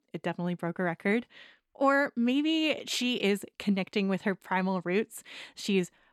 It definitely broke a record. Or maybe she is connecting with her primal roots. She's